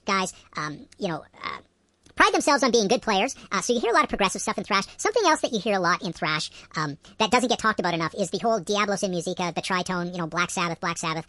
guys um, you know. Uh, Pride themselves on being good players. Uh, so you hear a lot of progressive stuff in Thrash. Something else that you hear a lot in Thrash. Um, that doesn't get talked about enough is the whole diablos in musica, the tritone, you know, Black Sabbath, Black Sabbath,